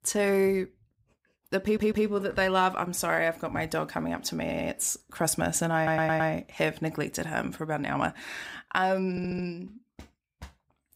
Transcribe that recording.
to the people that they love. I'm sorry, I've got my dog coming up to me. It's Christmas and I have neglected him for about an hour. Um,